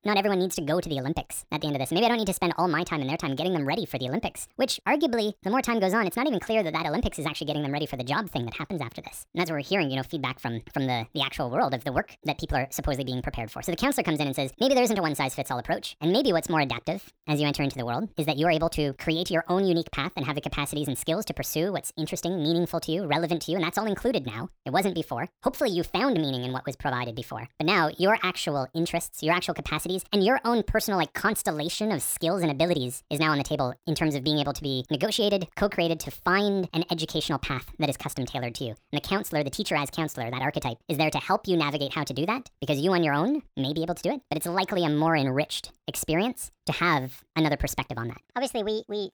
Not everyone needs to go to the Olympics at the end of this. Maybe I don't need to spend all my time and their time getting them ready for the Olympics. Which, arguably, the more time goes on, it's not even clear that that Olympics is actually getting them ready for the job thing that happens." after this. And that's where we're hearing, you know, feedback from from the the actual world of the work that people are supposedly being prepared for. So the counselor comes in and says, maybe there isn't a one size fits all approach, and maybe what's more adaptive as you enter into the world is that you are able to create your own unique path and have the capacities and skills to pursue what's interesting, meaningful to you, relevant to you, and that's all included now. It wasn't before. Hopefully you found meaning in what was provided before. But now your actual interests, your actual capacities and your own personal like constellation of skills and abilities is now on the table in terms of being able to be negotiated, co-created to find an educational path that is custom tailored to you. And the counselor, the teacher as counselor, that archetype is there to help you navigate how to do that because you on your own May be able to do it, but it's likely a more enriched experience to have another perspective on that obviously we, we